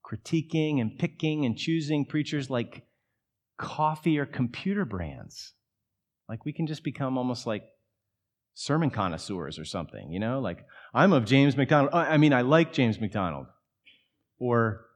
critiquing and picking and choosing preachers like coffee or computer brands. Like we can just become almost like sermon connoisseurs or something, you know? Like I'm of James MacDonald. I mean, I like James MacDonald. Or